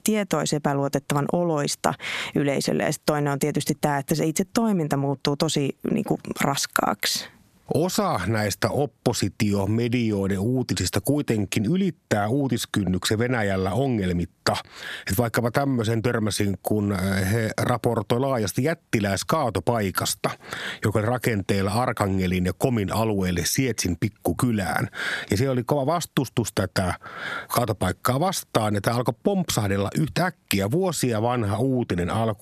tietoisi epäluotettavan oloista yleisölle ja toinen on tietysti tämä, että se itse toiminta muuttuu tosi niinku, raskaaksi. Osa näistä oppositio-medioiden uutisista kuitenkin ylittää uutiskynnyksen Venäjällä ongelmitta vaikka mä tämmöisen törmäsin, kun he raportoivat laajasti jättiläiskaatopaikasta, joka rakenteella Arkangelin ja Komin alueelle sietsin pikkukylään. Ja se oli kova vastustus tätä kaatopaikkaa vastaan, että alkoi pompsahdella yhtäkkiä. Vuosia vanha uutinen